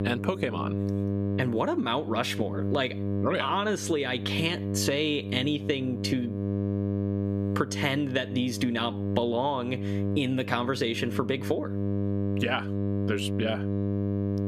and Pokemon. And what a Mount Rushmore. Like oh, yeah. honestly, I can't say anything to pretend that these do not belong in the conversation for Big 4. Yeah. There's yeah.